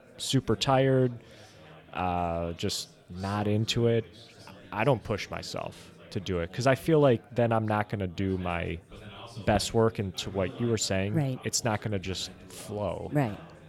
super tired, uh just not into it, I don't push myself to do it. Cause I feel like then I'm not going to do my best work into what you were saying. Right. It's not going to just flow. Right.